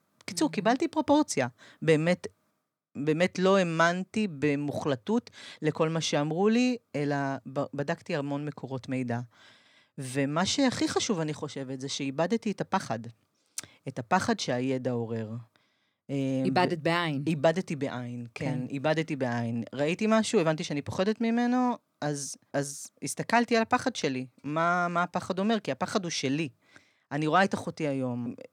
בקיצור, קיבלתי פרופורציה. באמת, באמת לא האמנתי במוחלטות לכל מה שאמרו לי, אלא בדקתי המון מקורות מידע. ומה שהכי חשוב, אני חושבת, זה שאיבדתי את הפחד. את הפחד שהידע עורר. איבדת בעין. איבדתי בעין, כן, כן. איבדתי בעין. ראיתי משהו, הבנתי שאני פוחדת ממנו, אז, אז הסתכלתי על הפחד שלי. מה, מה הפחד אומר? כי הפחד הוא שלי. אני רואה את אחותי היום,